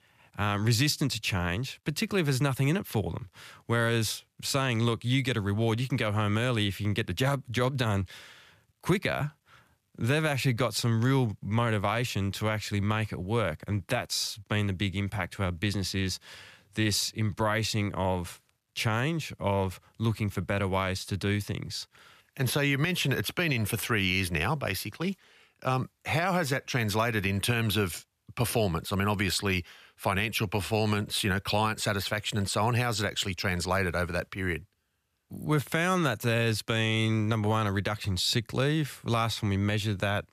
um, resistant to change, particularly if there's nothing in it for them. Whereas saying, look, you get a reward, you can go home early if you can get the job, job done quicker, they've actually got some real motivation to actually make it work. And that's been the big impact to our business is this embracing of change, of looking for better ways to do things. And so you mentioned it's been in for three years now, basically. Um, how has that translated in terms of? performance. i mean, obviously, financial performance, you know, client satisfaction and so on, how's it actually translated over that period? we've found that there's been, number one, a reduction in sick leave. last time we measured that,